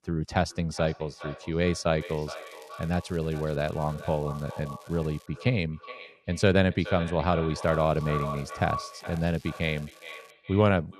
through testing cycles, through QA cycles, and that's really where that long poll the, and really became and so then it becomes well how do we start automating these tests and then it became we want to